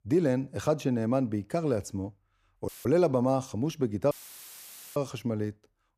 דילן, אחד שנאמן בעיקר לעצמו, עולה לבמה חמוש בגיטרה חשמלית,